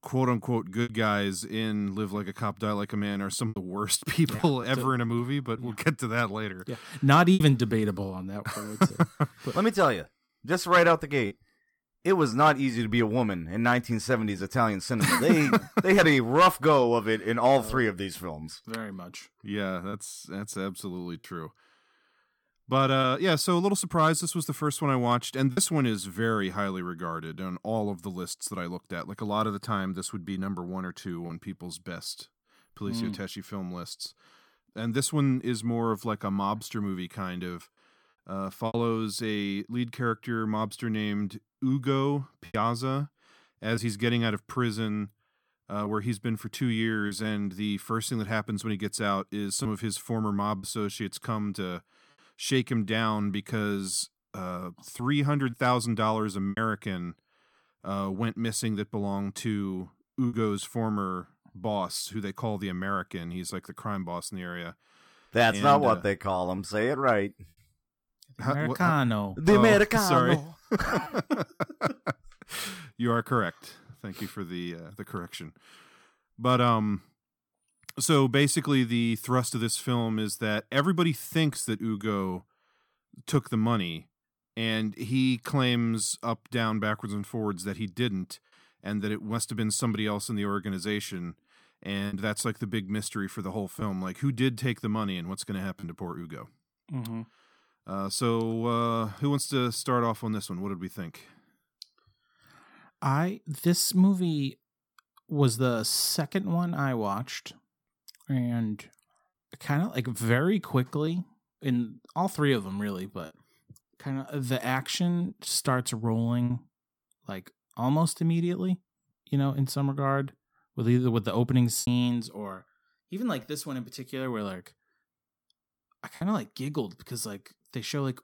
quote unquote good guys in Live Like a Cop, Die Like a Man are some of the worst people yeah. ever so, in a movie, but yeah. we'll get to that later. Yeah. not even debatable on that one. So. but- Let me tell you, just right out the gate. It was not easy to be a woman in 1970s Italian cinema. They they had a rough go of it in all three of these films. Very much, yeah. That's that's absolutely true. But uh, yeah, so a little surprise. This was the first one I watched, and this one is very highly regarded on all of the lists that I looked at. Like a lot of the time, this would be number one or two on people's best Poliziottechi mm. film lists. And this one is more of like a mobster movie kind of. Uh, follows a lead character mobster named Ugo Piazza as he's getting out of prison uh, where he's been for two years. And the first thing that happens when he gets out is some of his former mob associates come to shake him down because uh, $300,000 American uh, went missing that belonged to Ugo's former boss, who they call the American. He's like the crime boss in the area. That's and, not what uh, they call him. Say it right. How, wha- Americano. The Americano. Oh, sorry. you are correct. Thank you for the uh, the correction. But um so basically the thrust of this film is that everybody thinks that Ugo took the money, and he claims up, down, backwards, and forwards that he didn't, and that it must have been somebody else in the organization. And that's like the big mystery for the whole film: like who did take the money and what's gonna happen to poor Ugo? Mm-hmm uh so uh who wants to start off on this one what did we think i this movie was the second one i watched and kind of like very quickly in all three of them really but kind of the action starts rolling like almost immediately you know in some regard with either with the opening scenes or even like this one in particular where like i kind of like giggled because like they show like